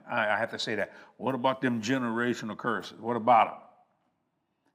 I have to say that. What about them generational curses? What about them?